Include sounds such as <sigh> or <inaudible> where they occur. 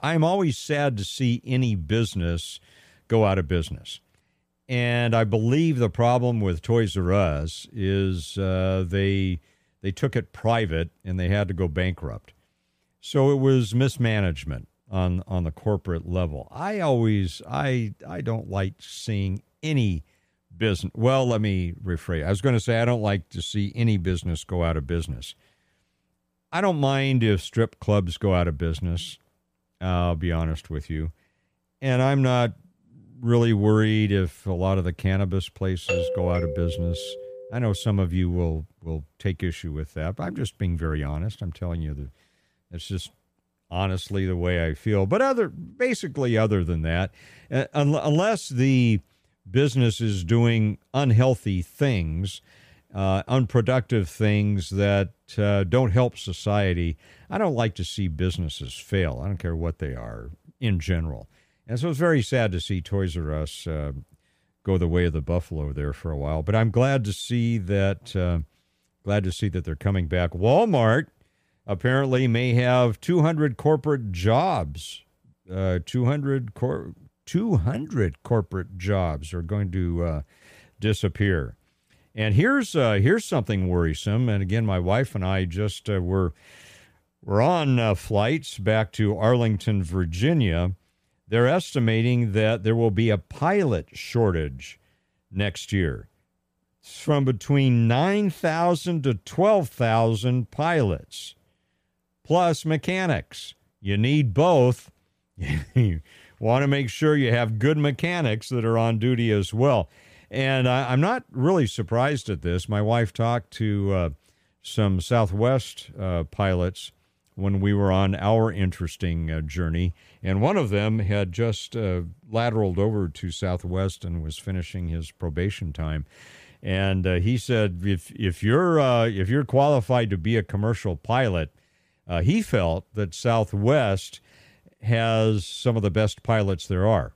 I'm always sad to see any business go out of business, and I believe the problem with Toys R Us is uh, they they took it private and they had to go bankrupt. So it was mismanagement on on the corporate level. I always i I don't like seeing any business. Well, let me rephrase. I was going to say I don't like to see any business go out of business. I don't mind if strip clubs go out of business. I'll be honest with you. And I'm not really worried if a lot of the cannabis places go out of business. I know some of you will, will take issue with that, but I'm just being very honest. I'm telling you that it's just honestly the way I feel. But other, basically, other than that, unless the business is doing unhealthy things, uh, unproductive things that uh, don't help society. I don't like to see businesses fail. I don't care what they are in general, and so it's very sad to see Toys R Us uh, go the way of the buffalo there for a while. But I'm glad to see that. Uh, glad to see that they're coming back. Walmart apparently may have 200 corporate jobs. Uh, 200, cor- 200 corporate jobs are going to uh, disappear. And here's, uh, here's something worrisome. And again, my wife and I just uh, were, were on uh, flights back to Arlington, Virginia. They're estimating that there will be a pilot shortage next year it's from between 9,000 to 12,000 pilots plus mechanics. You need both. <laughs> you want to make sure you have good mechanics that are on duty as well. And I'm not really surprised at this. My wife talked to uh, some Southwest uh, pilots when we were on our interesting uh, journey. And one of them had just uh, lateraled over to Southwest and was finishing his probation time. And uh, he said, if, if, you're, uh, if you're qualified to be a commercial pilot, uh, he felt that Southwest has some of the best pilots there are.